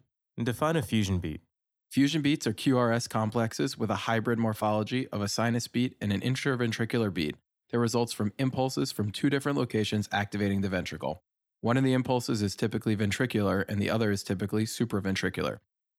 And define a fusion beat. Fusion beats are QRS complexes with a hybrid morphology of a sinus beat and an intraventricular beat that results from impulses from two different locations activating the ventricle. One of the impulses is typically ventricular and the other is typically supraventricular.